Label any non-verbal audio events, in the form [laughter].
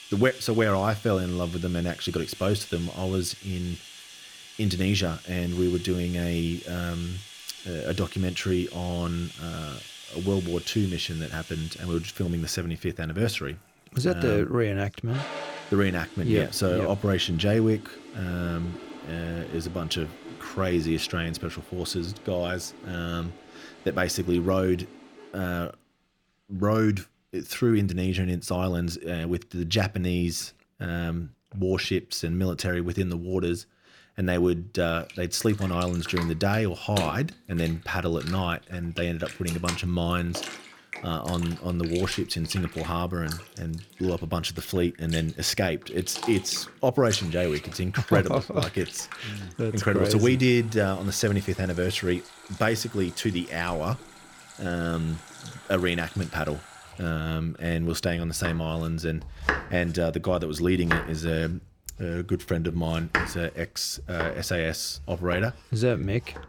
the So, where I fell in love with them and actually got exposed to them, I was in Indonesia and we were doing a, um, a documentary on uh, a World War II mission that happened and we were just filming the 75th anniversary is that the um, reenactment the reenactment yep, yeah so yep. operation jaywick um, uh, is a bunch of crazy australian special forces guys um, that basically rode uh, rode through indonesia and its islands uh, with the japanese um, warships and military within the waters and they would uh, they'd sleep on islands during the day or hide and then paddle at night and they ended up putting a bunch of mines uh, on on the warships in Singapore Harbour and, and blew up a bunch of the fleet and then escaped. It's it's Operation Jaywick. It's incredible. Like it's [laughs] that's incredible. Crazy. So we did uh, on the 75th anniversary, basically to the hour, um, a reenactment paddle, um, and we we're staying on the same islands. And and uh, the guy that was leading it is a, a good friend of mine. Is a ex uh, SAS operator. Is that Mick?